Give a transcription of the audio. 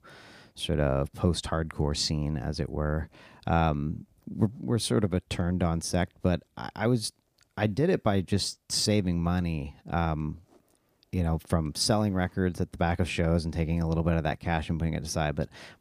sort of post hardcore scene, as it were, um, were, were sort of a turned on sect, but I, I was, I did it by just saving money, um. You know, from selling records at the back of shows and taking a little bit of that cash and putting it aside. But